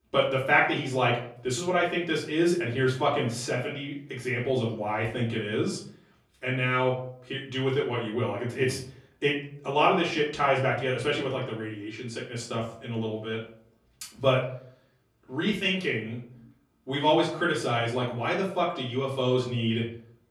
but the fact that he's like this is what i think this is and here's fucking 70 examples of why i think it is and now here do with it what you will like it's mm-hmm. it's it a lot of this shit ties back together especially with like the radiation sickness stuff in a little bit but rethinking We've always criticized, like, why the fuck do UFOs need